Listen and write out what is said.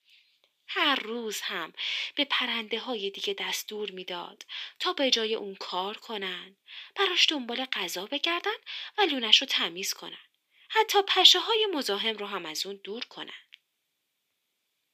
ها ها. هر روز هم به پرنده های دیگه دستور میداد تا به جای اون کار کنند. براش دنبال غذا بگردن و لونش رو تمیز کنن. حتی پشه های مزاحم رو هم از اون دور کنن.